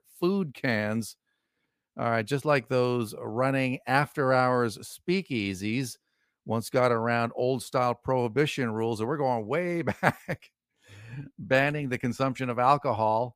food cans. All uh, right, just like those running after hours speakeasies once got around old style prohibition rules and we're going way back banning the consumption of alcohol